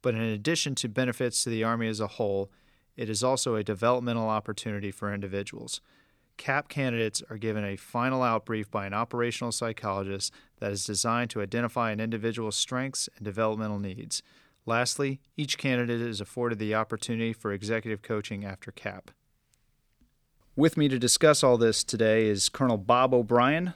but in addition to benefits to the Army as a whole, it is also a developmental opportunity for individuals. CAP candidates are given a final outbrief by an operational psychologist that is designed to identify an individual's strengths and developmental needs. Lastly, each candidate is afforded the opportunity for executive coaching after CAP. With me to discuss all this today is Colonel Bob O'Brien,